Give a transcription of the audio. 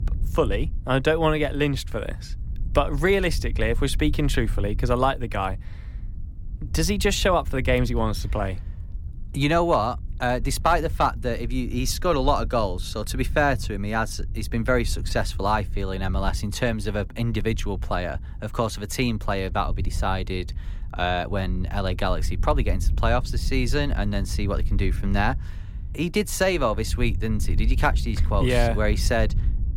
fully and i don't want to get lynched for this but realistically if we're speaking truthfully because i like the guy does he just show up for the games he wants to play you know what uh, despite the fact that if you he's scored a lot of goals so to be fair to him he has he's been very successful i feel in mls in terms of an individual player of course of a team player that will be decided uh, when la galaxy probably get into the playoffs this season and then see what they can do from there he did save all this week didn't he did you catch these quotes yeah. where he said